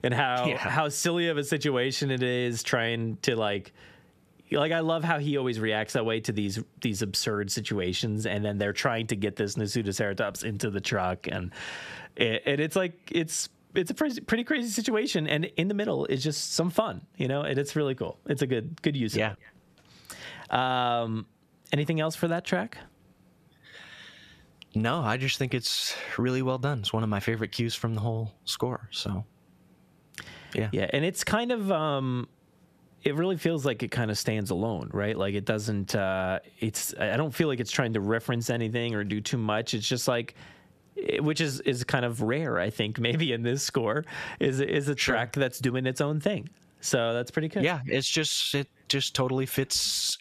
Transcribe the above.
and how yeah. how silly of a situation it is trying to like like i love how he always reacts that way to these these absurd situations and then they're trying to get this nasutoceratops into the truck and it, and it's like it's it's a pretty crazy situation and in the middle is just some fun, you know, and it's really cool. It's a good, good use. Yeah. It um, anything else for that track? No, I just think it's really well done. It's one of my favorite cues from the whole score. So. Yeah. Yeah. And it's kind of, um, it really feels like it kind of stands alone, right? Like it doesn't, uh, it's, I don't feel like it's trying to reference anything or do too much. It's just like, which is, is kind of rare, I think, maybe in this score, is, is a track sure. that's doing its own thing. So that's pretty cool. Yeah, it's just, it just totally fits